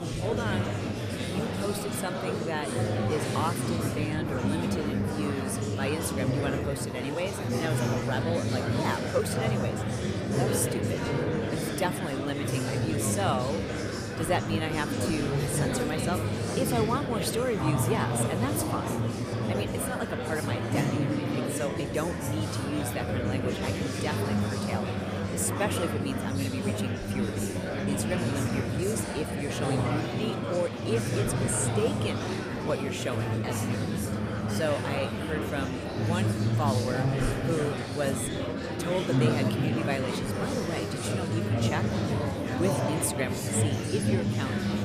hold on. You posted something that is often banned or limited in views by Instagram. Do you want to post it anyways? And I was like a rebel and like, yeah, post it anyways. That was stupid. It was definitely limiting my views. So does that mean I have to censor myself? If I want more story views, yes. And that's fine. I mean, it's not like a part of my identity or anything. So I don't need to use that kind of language. I can definitely curtail it, especially if it means I'm going to be reaching fewer people. Instagram will limit your views if you're showing nudity or if it's mistaken what you're showing as nudity. So I heard from one follower who was told that they had community violations. By the way, did you know you can check? with Instagram to see if your account